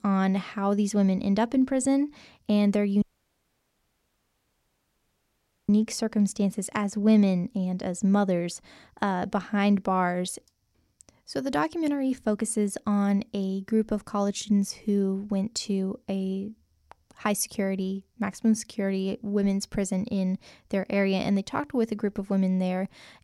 on how these women end up in prison and their unique circumstances as women and as mothers uh, behind bars. So, the documentary focuses on a group of college students who went to a High security, maximum security women's prison in their area. And they talked with a group of women there